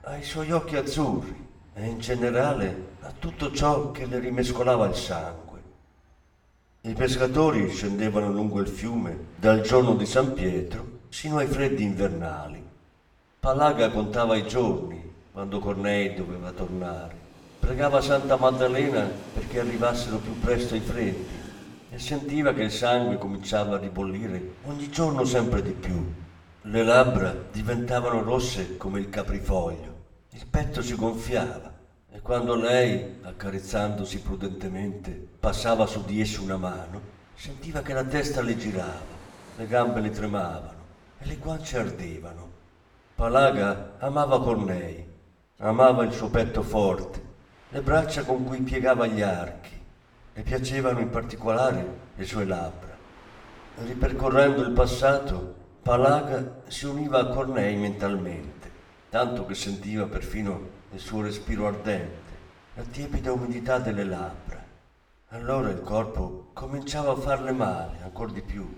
Ai suoi occhi azzurri e in generale a tutto ciò che le rimescolava il sangue. I pescatori scendevano lungo il fiume, dal giorno di San Pietro sino ai freddi invernali. Palaga contava i giorni quando Cornei doveva tornare, pregava Santa Maddalena perché arrivassero più presto i freddi, e sentiva che il sangue cominciava a ribollire ogni giorno sempre di più. Le labbra diventavano rosse come il caprifoglio, il petto si gonfiava e quando lei, accarezzandosi prudentemente, passava su di esso una mano, sentiva che la testa le girava, le gambe le tremavano e le guance ardevano. Palaga amava Cornei, amava il suo petto forte, le braccia con cui piegava gli archi, le piacevano in particolare le sue labbra. Ripercorrendo il passato, Palaga si univa a Cornei mentalmente, tanto che sentiva perfino il suo respiro ardente, la tiepida umidità delle labbra. Allora il corpo cominciava a farle male ancora di più